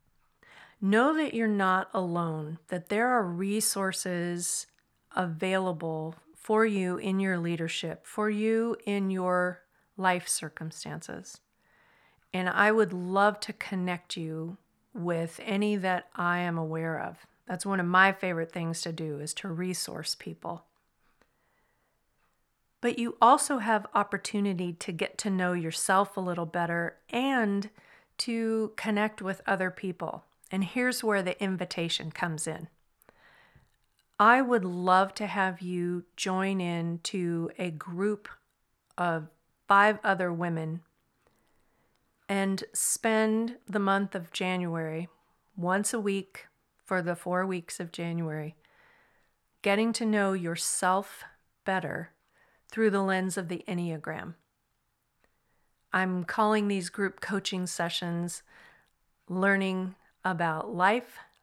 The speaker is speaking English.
Know that you're not alone, that there are resources available for you in your leadership, for you in your life circumstances. And I would love to connect you with any that I am aware of. That's one of my favorite things to do is to resource people. But you also have opportunity to get to know yourself a little better and to connect with other people. And here's where the invitation comes in. I would love to have you join in to a group of five other women and spend the month of January once a week for the four weeks of January getting to know yourself better through the lens of the Enneagram. I'm calling these group coaching sessions, learning about life,